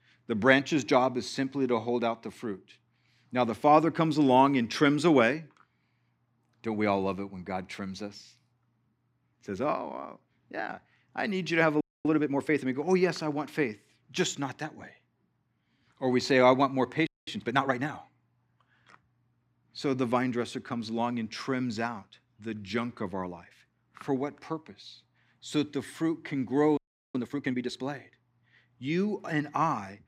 The branch's job is simply to hold out the fruit. Now the father comes along and trims away. Don't we all love it when God trims us? He says, oh, well, yeah, I need you to have a little bit more faith. And we go, Oh, yes, I want faith. Just not that way. Or we say, oh, I want more patience, but not right now. So the vine dresser comes along and trims out the junk of our life. For what purpose? So that the fruit can grow and the fruit can be displayed. You and I